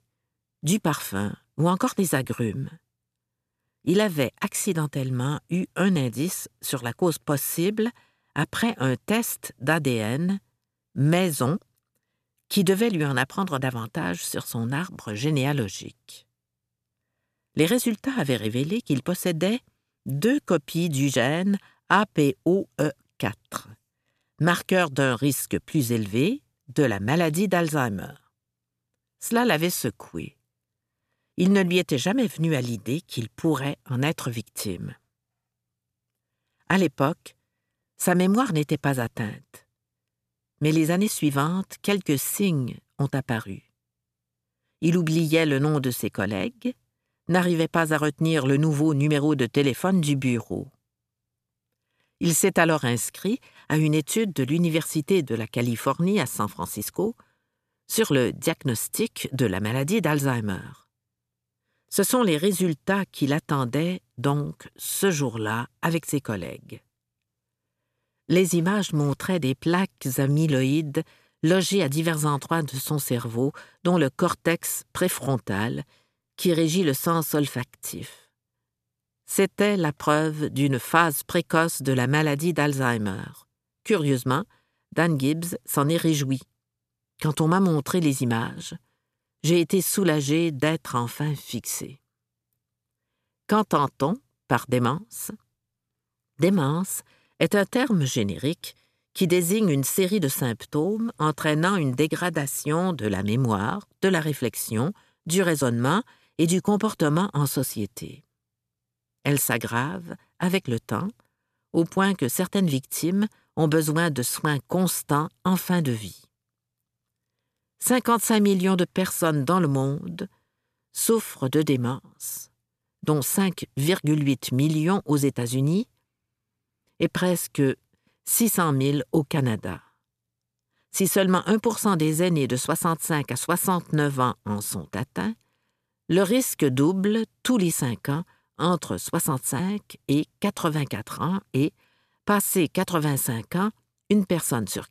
du parfum ou encore des agrumes. Il avait accidentellement eu un indice sur la cause possible après un test d'ADN maison qui devait lui en apprendre davantage sur son arbre généalogique. Les résultats avaient révélé qu'il possédait deux copies du gène APOE4. Marqueur d'un risque plus élevé de la maladie d'Alzheimer. Cela l'avait secoué. Il ne lui était jamais venu à l'idée qu'il pourrait en être victime. À l'époque, sa mémoire n'était pas atteinte. Mais les années suivantes, quelques signes ont apparu. Il oubliait le nom de ses collègues, n'arrivait pas à retenir le nouveau numéro de téléphone du bureau. Il s'est alors inscrit à une étude de l'Université de la Californie à San Francisco sur le diagnostic de la maladie d'Alzheimer. Ce sont les résultats qu'il attendait donc ce jour-là avec ses collègues. Les images montraient des plaques amyloïdes logées à divers endroits de son cerveau, dont le cortex préfrontal, qui régit le sang olfactif. C'était la preuve d'une phase précoce de la maladie d'Alzheimer. Curieusement, Dan Gibbs s'en est réjoui. Quand on m'a montré les images, j'ai été soulagé d'être enfin fixé. Qu'entend-on par démence Démence est un terme générique qui désigne une série de symptômes entraînant une dégradation de la mémoire, de la réflexion, du raisonnement et du comportement en société. Elle s'aggrave avec le temps au point que certaines victimes ont besoin de soins constants en fin de vie. 55 millions de personnes dans le monde souffrent de démence, dont 5,8 millions aux États-Unis et presque 600 000 au Canada. Si seulement 1% des aînés de 65 à 69 ans en sont atteints, le risque double tous les 5 ans entre 65 et 84 ans et Passé 85 ans, une personne sur